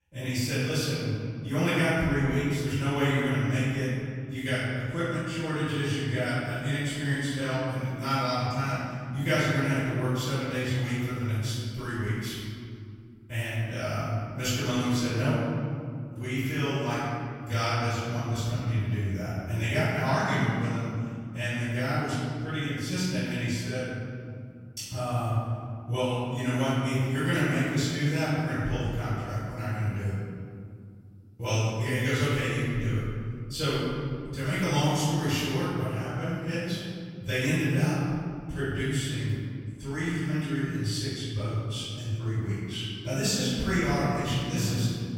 and he said listen you only got 3 weeks there's no way you're going to make it you got equipment shortages, you got inexperienced help, and not a lot of time. You guys are going to have to work seven days a week for the next three weeks. And um, Mr. Maloon said, Nope, we feel like God doesn't want this company to do that. And they got in an argument with him, and the guy was pretty insistent. And he said, uh, Well, you know what? If you're going to make us do that, we're going to pull the contract. We're not going to do it. Well, he goes, Okay, you can do it. So, to make a long story short, what happened is they ended up producing 306 boats in three weeks. Now this is pre-automation. This yeah. is